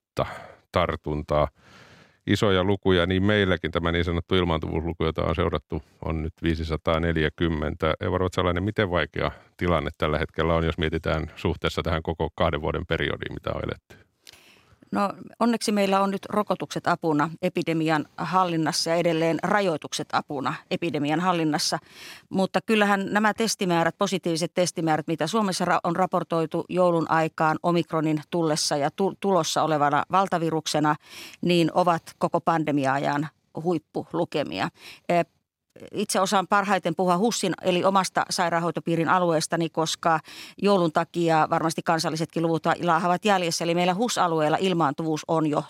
tartuntaa. Isoja lukuja, niin meilläkin tämä niin sanottu ilmaantuvuusluku, jota on seurattu, on nyt 540. Eva miten vaikea tilanne tällä hetkellä on, jos mietitään suhteessa tähän koko kahden vuoden periodiin, mitä on eletty. No, onneksi meillä on nyt rokotukset apuna epidemian hallinnassa ja edelleen rajoitukset apuna epidemian hallinnassa. Mutta kyllähän nämä testimäärät, positiiviset testimäärät, mitä Suomessa on raportoitu joulun aikaan Omikronin tullessa ja tulossa olevana valtaviruksena, niin ovat koko pandemiaajan huippulukemia itse osaan parhaiten puhua Hussin, eli omasta sairaanhoitopiirin alueestani, koska joulun takia varmasti kansallisetkin luvut laahavat jäljessä. Eli meillä HUS-alueella ilmaantuvuus on jo